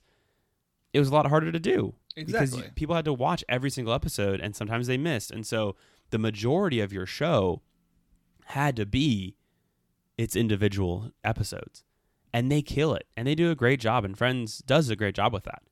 it was a lot harder to do. Exactly. Because people had to watch every single episode and sometimes they missed. And so the majority of your show had to be its individual episodes. And they kill it. And they do a great job. And Friends does a great job with that.